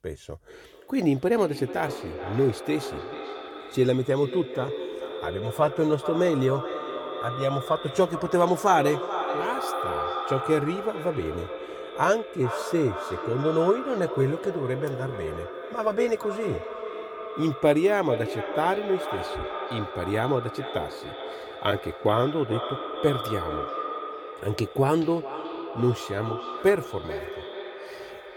Quindi impariamo ad accettarsi noi stessi. Ce la mettiamo tutta? Abbiamo fatto il nostro meglio? Abbiamo fatto ciò che potevamo fare? Basta, ciò che arriva va bene, anche se secondo noi non è quello che dovrebbe andare bene, ma va bene così. Impariamo ad accettare noi stessi. Impariamo ad accettarsi, anche quando ho detto perdiamo anche quando non siamo performanti